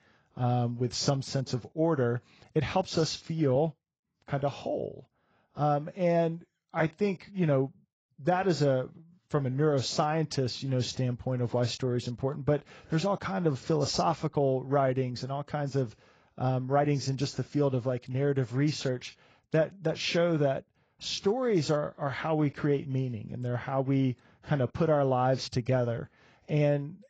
um, with some sense of order, it helps us feel kind of whole. Um, and I think you know that is a from a neuroscientist you know standpoint of why stories important. But there's all kinds of philosophical writings and all kinds of um, writings in just the field of like narrative research that that show that stories are are how we create meaning and they're how we kind of put our lives together. And